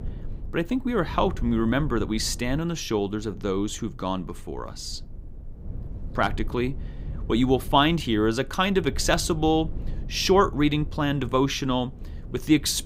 But I think we are helped when we remember that we stand on the shoulders of those who have gone before us. Practically, what you will find here is a kind of accessible, short reading plan devotional with the